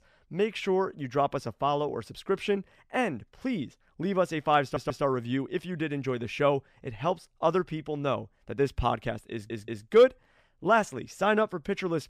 Make sure you drop us a follow or subscription. And please leave us a five star review if you did enjoy the show. It helps other people know that this podcast is good lastly sign up for pitcherless